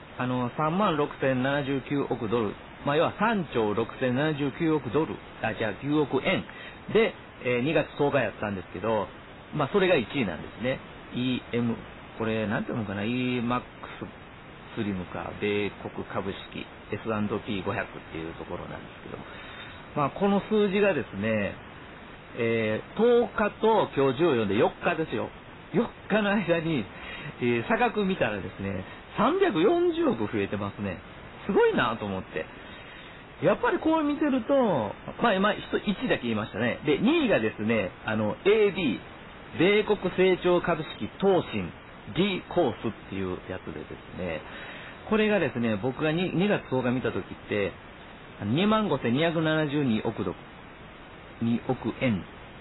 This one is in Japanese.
万6,079億ドル、まあ、要は3兆6,079億ドルあじゃあ9億円で、えー、2月10日やったんですけど、まあ、それが1位なんですね EM これ何て読むかな e m a x スリムか米国株式 S&P500 っていうところなんですけども、まあ、この数字がですねえー、10日と今日14で4日ですよ4日の間に、えー、差額見たらですね340億増えてますねすごいなと思ってやっぱりこう見てるとまあ今1位だけ言いましたねで2位がですねあの AB 米国成長株式投信 D コースっていうやつでですねこれがですね僕が 2, 2月10日見た時って2万5272億ドル 2, 億円